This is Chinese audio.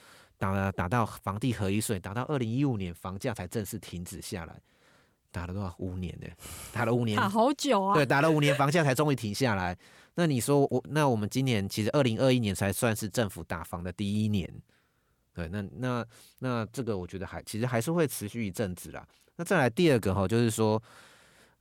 打了打到房地合一税，打到二零一五年房价才正式停止下来，打了多少五年呢、欸？打了五年，打 好久啊！对，打了五年房价才终于停下来。那你说我，那我们今年其实二零二一年才算是政府打房的第一年，对，那那那这个我觉得还其实还是会持续一阵子啦。那再来第二个哈，就是说。